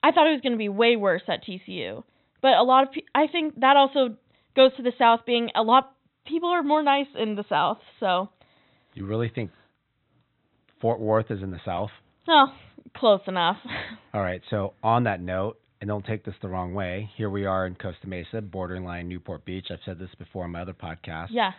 I thought it was going to be way worse at TCU, but a lot of pe- I think that also goes to the South being a lot people are more nice in the South. So you really think Fort Worth is in the South? Oh, close enough. All right. So on that note, don't take this the wrong way. Here we are in Costa Mesa, borderline Newport Beach. I've said this before on my other podcast. Yeah.